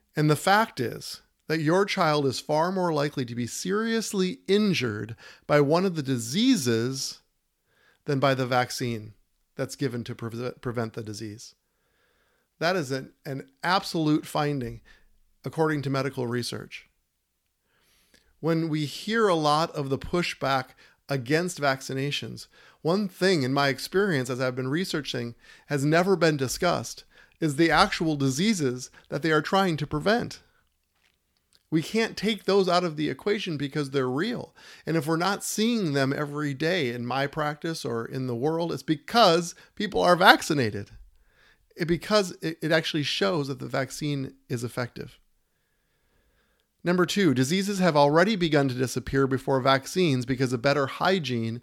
And the fact is that your child is far more likely to be seriously injured by one of the diseases than by the vaccine that's given to pre- prevent the disease. That is an, an absolute finding, according to medical research. When we hear a lot of the pushback, Against vaccinations. One thing in my experience, as I've been researching, has never been discussed is the actual diseases that they are trying to prevent. We can't take those out of the equation because they're real. And if we're not seeing them every day in my practice or in the world, it's because people are vaccinated, it, because it, it actually shows that the vaccine is effective. Number two, diseases have already begun to disappear before vaccines because of better hygiene